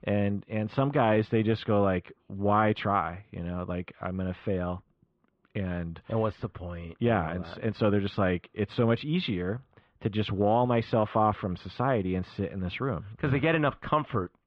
and and some guys they just go like, "Why try you know like I'm gonna fail and and what's the point yeah and, and so they're just like, it's so much easier to just wall myself off from society and sit in this room because they know? get enough comfort